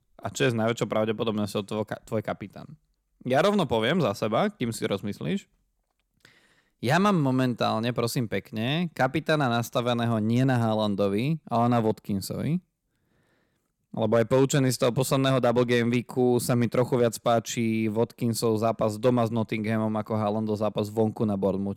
a čo je s najväčšou pravdepodobnosťou tvoj kapitán. Ja rovno poviem za seba, kým si rozmyslíš. Ja mám momentálne, prosím pekne, kapitána nastaveného nie na Haalandovi, ale na Vodkinsovi alebo aj poučený z toho posledného double game weeku, sa mi trochu viac páči Watkinsov zápas doma s Nottinghamom ako Haalando zápas vonku na